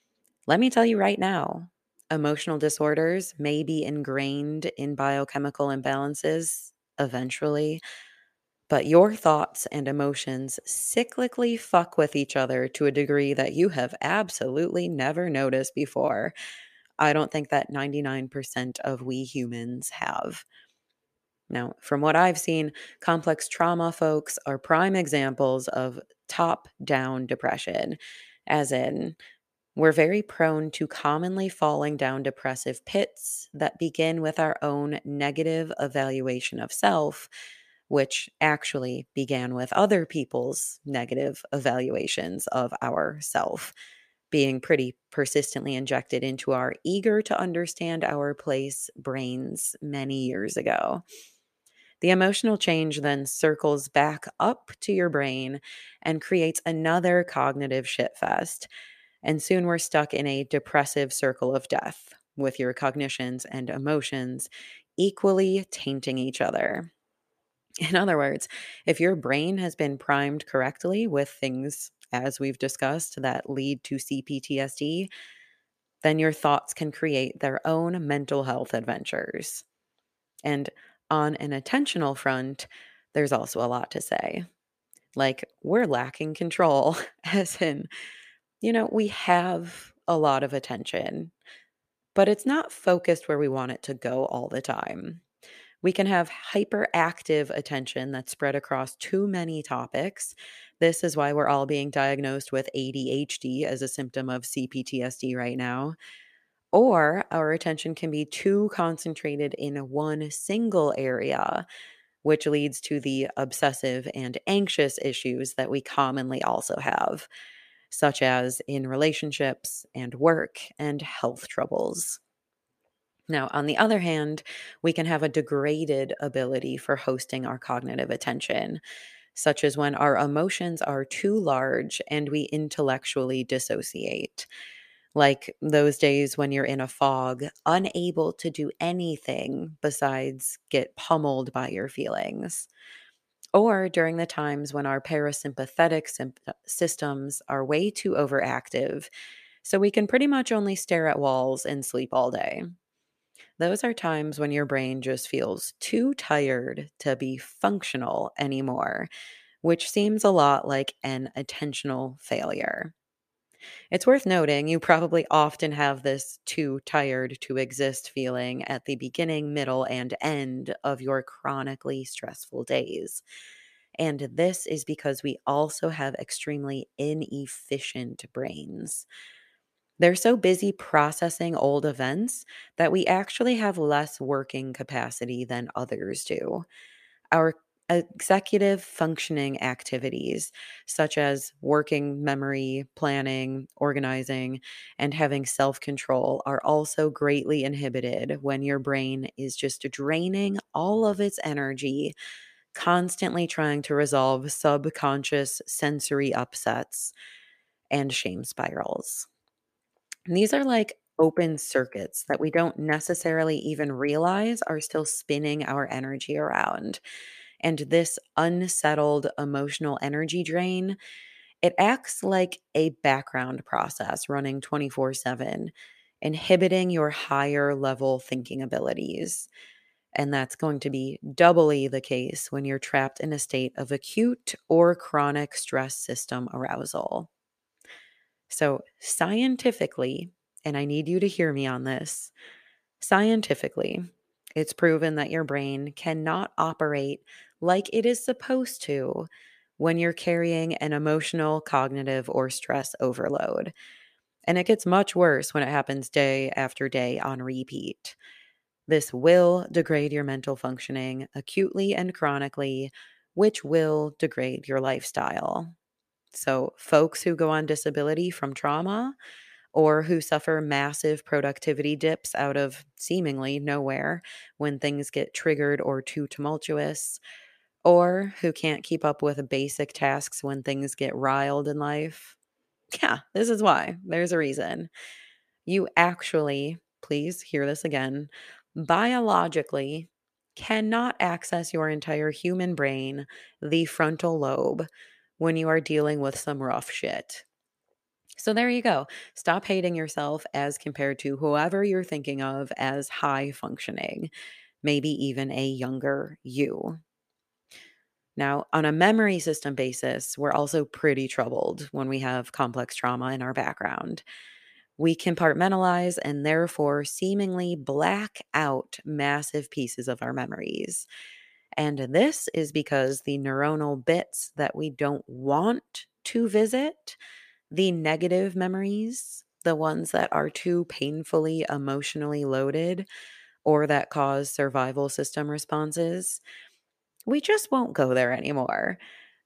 Let me tell you right now emotional disorders may be ingrained in biochemical imbalances eventually, but your thoughts and emotions cyclically fuck with each other to a degree that you have absolutely never noticed before. I don't think that 99% of we humans have. Now, from what I've seen, complex trauma folks are prime examples of top down depression. As in, we're very prone to commonly falling down depressive pits that begin with our own negative evaluation of self, which actually began with other people's negative evaluations of our self being pretty persistently injected into our eager to understand our place brains many years ago. The emotional change then circles back up to your brain and creates another cognitive shitfest. And soon we're stuck in a depressive circle of death with your cognitions and emotions equally tainting each other. In other words, if your brain has been primed correctly with things, as we've discussed, that lead to CPTSD, then your thoughts can create their own mental health adventures. And on an attentional front, there's also a lot to say. Like, we're lacking control, as in, you know, we have a lot of attention, but it's not focused where we want it to go all the time. We can have hyperactive attention that's spread across too many topics. This is why we're all being diagnosed with ADHD as a symptom of CPTSD right now. Or our attention can be too concentrated in one single area, which leads to the obsessive and anxious issues that we commonly also have, such as in relationships and work and health troubles. Now, on the other hand, we can have a degraded ability for hosting our cognitive attention, such as when our emotions are too large and we intellectually dissociate. Like those days when you're in a fog, unable to do anything besides get pummeled by your feelings. Or during the times when our parasympathetic systems are way too overactive, so we can pretty much only stare at walls and sleep all day. Those are times when your brain just feels too tired to be functional anymore, which seems a lot like an attentional failure. It's worth noting you probably often have this too tired to exist feeling at the beginning, middle, and end of your chronically stressful days. And this is because we also have extremely inefficient brains. They're so busy processing old events that we actually have less working capacity than others do. Our Executive functioning activities such as working, memory, planning, organizing, and having self control are also greatly inhibited when your brain is just draining all of its energy, constantly trying to resolve subconscious sensory upsets and shame spirals. And these are like open circuits that we don't necessarily even realize are still spinning our energy around. And this unsettled emotional energy drain, it acts like a background process running 24 7, inhibiting your higher level thinking abilities. And that's going to be doubly the case when you're trapped in a state of acute or chronic stress system arousal. So, scientifically, and I need you to hear me on this scientifically, it's proven that your brain cannot operate. Like it is supposed to when you're carrying an emotional, cognitive, or stress overload. And it gets much worse when it happens day after day on repeat. This will degrade your mental functioning acutely and chronically, which will degrade your lifestyle. So, folks who go on disability from trauma or who suffer massive productivity dips out of seemingly nowhere when things get triggered or too tumultuous. Or who can't keep up with basic tasks when things get riled in life. Yeah, this is why. There's a reason. You actually, please hear this again, biologically cannot access your entire human brain, the frontal lobe, when you are dealing with some rough shit. So there you go. Stop hating yourself as compared to whoever you're thinking of as high functioning, maybe even a younger you. Now, on a memory system basis, we're also pretty troubled when we have complex trauma in our background. We compartmentalize and therefore seemingly black out massive pieces of our memories. And this is because the neuronal bits that we don't want to visit, the negative memories, the ones that are too painfully emotionally loaded or that cause survival system responses, we just won't go there anymore